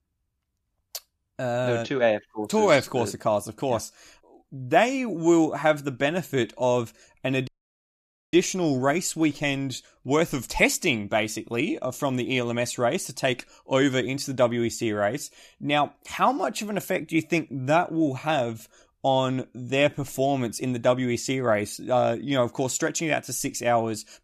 Uh, no, two AF, AF Corsa cars, of course. Yeah. They will have the benefit of an additional race weekend worth of testing, basically, from the ELMS race to take over into the WEC race. Now, how much of an effect do you think that will have? On their performance in the WEC race, uh, you know, of course, stretching it out to six hours,